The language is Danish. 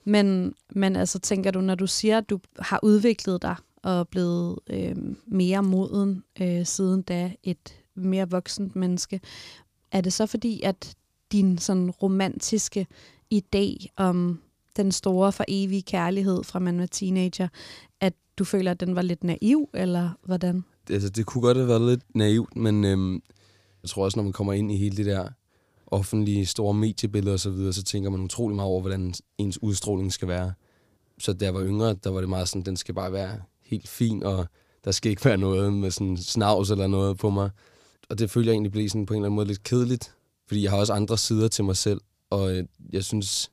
Men, men altså, tænker du, når du siger, at du har udviklet dig og blevet øh, mere moden øh, siden da, et mere voksent menneske, er det så fordi, at din sådan romantiske dag om den store for evig kærlighed, fra man var teenager, at du føler, at den var lidt naiv, eller hvordan? Det, altså, det kunne godt have været lidt naivt, men øhm, jeg tror også, når man kommer ind i hele det der offentlige store mediebilleder osv., så, videre, så tænker man utrolig meget over, hvordan ens udstråling skal være. Så da jeg var yngre, der var det meget sådan, den skal bare være helt fin, og der skal ikke være noget med sådan snavs eller noget på mig. Og det føler jeg egentlig blev sådan på en eller anden måde lidt kedeligt, fordi jeg har også andre sider til mig selv, og jeg synes,